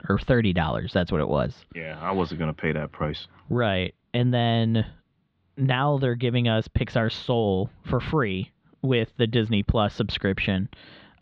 or $30, that's what it was. Yeah, I wasn't going to pay that price. Right. And then now they're giving us Pixar Soul for free with the Disney Plus subscription.